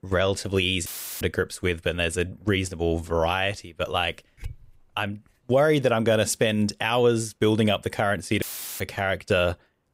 relatively easy to grips with but there's a reasonable variety, but like I'm worried that I'm gonna spend hours building up the currency to a character,